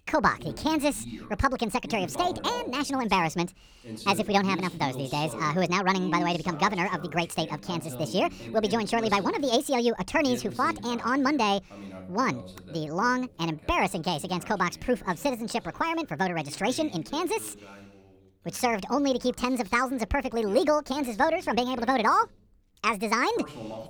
Kobach, the Kansas Republican Secretary of State, and national embarrassment. As if we don't have enough of those these days, uh, who is now running, by the way, to become governor of the great state of Kansas this year, will be joined shortly by one of the ACLU attorneys who fought and on Monday won the long and embarrassing case against Kobach's proof of citizenship requirement for voter registration in Kansas, which served only to keep tens of thousands of perfectly legal Kansas voters from being able to vote at all. As designed.